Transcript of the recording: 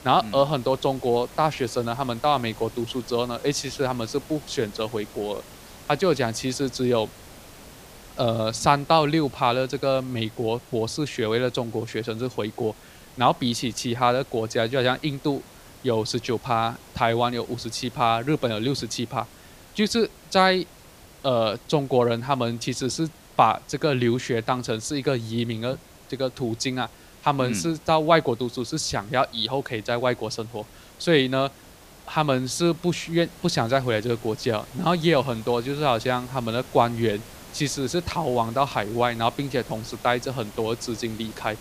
然后，而很多中国大学生呢、嗯，他们到了美国读书之后呢，哎，其实他们是不选择回国，他就讲，其实只有，呃，三到六趴的这个美国博士学位的中国学生是回国，然后比起其他的国家，就好像印度有十九趴，台湾有五十七趴，日本有六十七趴，就是在，呃，中国人他们其实是把这个留学当成是一个移民的这个途径啊，他们是到外国读书、嗯，是想要以后可以在外国生活，所以呢，他们是不不愿不想再回来这个国家。然后也有很多就是好像他们的官员其实是逃亡到海外，然后并且同时带着很多资金离开